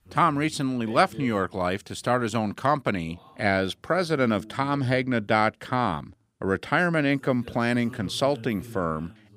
Tom recently left New York Life to start his own company as president of TomHegna.com, a retirement income planning consulting firm,